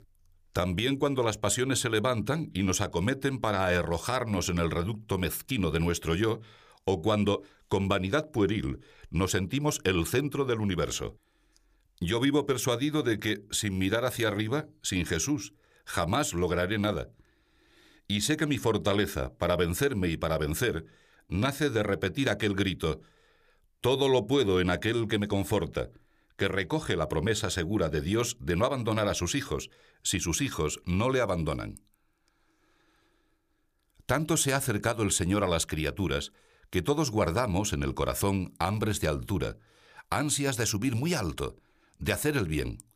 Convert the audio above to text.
También cuando las pasiones se levantan y nos acometen para arrojarnos en el reducto mezquino de nuestro yo, o cuando, con vanidad pueril, nos sentimos el centro del universo. Yo vivo persuadido de que, sin mirar hacia arriba, sin Jesús, jamás lograré nada. Y sé que mi fortaleza para vencerme y para vencer nace de repetir aquel grito, Todo lo puedo en aquel que me conforta, que recoge la promesa segura de Dios de no abandonar a sus hijos si sus hijos no le abandonan. Tanto se ha acercado el Señor a las criaturas que todos guardamos en el corazón hambres de altura, ansias de subir muy alto, de hacer el bien.